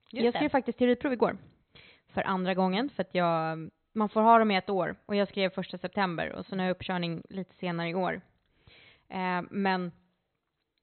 Jag det. skrev faktiskt teoriprov igår. För andra gången. För att jag, Man får ha dem i ett år. Och Jag skrev första september. Och så när jag är jag uppkörning lite senare i år. Eh, men